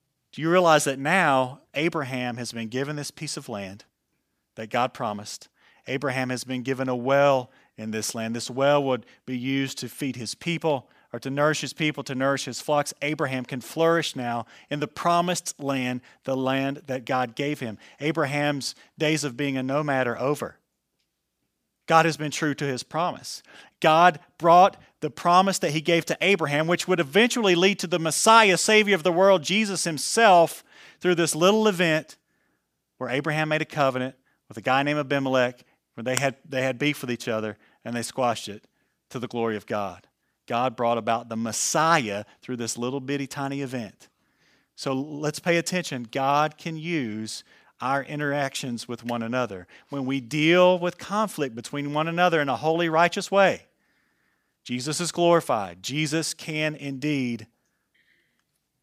Do you realize that now Abraham has been given this piece of land? That God promised. Abraham has been given a well in this land. This well would be used to feed his people or to nourish his people, to nourish his flocks. Abraham can flourish now in the promised land, the land that God gave him. Abraham's days of being a nomad are over. God has been true to his promise. God brought the promise that he gave to Abraham, which would eventually lead to the Messiah, Savior of the world, Jesus himself, through this little event where Abraham made a covenant. With a guy named Abimelech, where they had, they had beef with each other and they squashed it to the glory of God. God brought about the Messiah through this little bitty tiny event. So let's pay attention. God can use our interactions with one another. When we deal with conflict between one another in a holy, righteous way, Jesus is glorified. Jesus can indeed